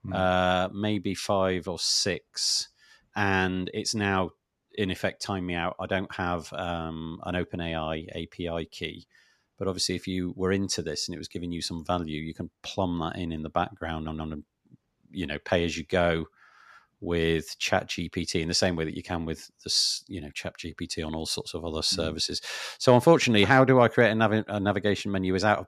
uh, maybe five or six and it's now in effect time me out i don't have um, an open AI api key but obviously if you were into this and it was giving you some value you can plumb that in in the background and you know pay as you go with Chat GPT in the same way that you can with this, you know, Chat GPT on all sorts of other services. Mm-hmm. So, unfortunately, how do I create a, nav- a navigation menu is out of